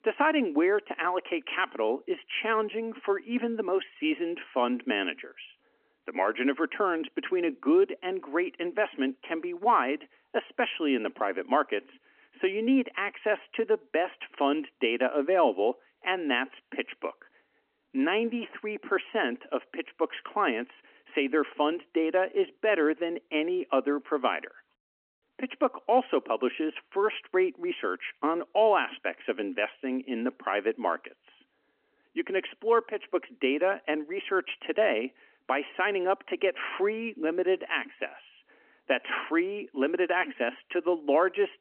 Deciding where to allocate capital is challenging for even the most seasoned fund managers. The margin of returns between a good and great investment can be wide, especially in the private markets, so you need access to the best fund data available, and that's PitchBook. 93% of PitchBook's clients say their fund data is better than any other provider. PitchBook also publishes first-rate research on all aspects of investing in the private markets. You can explore PitchBook's data and research today by signing up to get free limited access. That's free limited access to the largest